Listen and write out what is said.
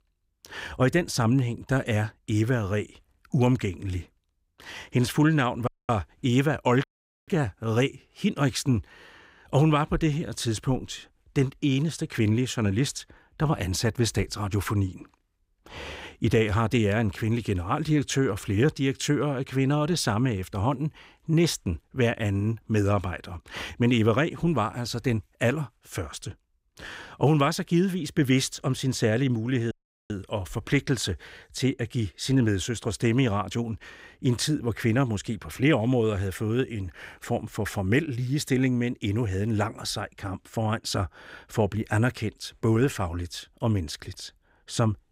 Og i den sammenhæng, der er Eva Re uomgængelig. Hendes fulde navn var Eva Olga Re Hinriksen, og hun var på det her tidspunkt den eneste kvindelige journalist, der var ansat ved statsradiofonien. I dag har det er en kvindelig generaldirektør og flere direktører af kvinder, og det samme efterhånden næsten hver anden medarbejder. Men Eva Re, hun var altså den allerførste. Og hun var så givetvis bevidst om sin særlige mulighed og forpligtelse til at give sine medsøstre stemme i radioen i en tid, hvor kvinder måske på flere områder havde fået en form for formel ligestilling, men endnu havde en lang og sej kamp foran sig for at blive anerkendt både fagligt og menneskeligt som